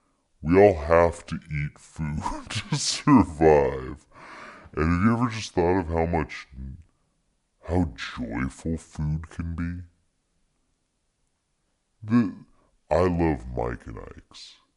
We all have to eat food to survive, and have you ever just thought of how much, how joyful food can be? The, I love Mike and Ike's